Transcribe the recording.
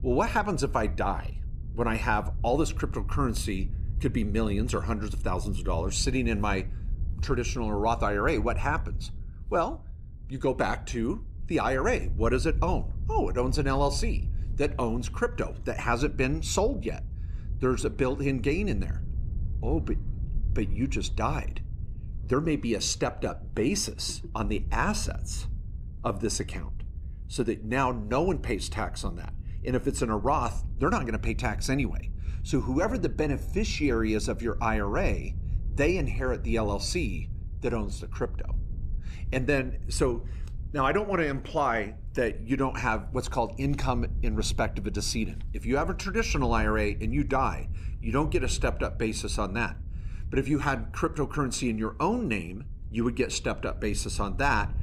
well, what happens if I die when I have all this cryptocurrency, could be millions or hundreds of thousands of dollars sitting in my traditional Roth IRA? What happens? Well, you go back to the IRA. What does it own? Oh, it owns an LLC that owns crypto that hasn't been sold yet there's a built in gain in there oh but but you just died there may be a stepped up basis on the assets of this account so that now no one pays tax on that and if it's in a roth they're not going to pay tax anyway so whoever the beneficiary is of your ira they inherit the llc that owns the crypto and then so now i don't want to imply that you don't have what's called income in respect of a decedent. If you have a traditional IRA and you die, you don't get a stepped up basis on that. But if you had cryptocurrency in your own name, you would get stepped up basis on that